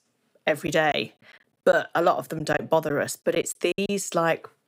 every day. But a lot of them don't bother us, but it's these like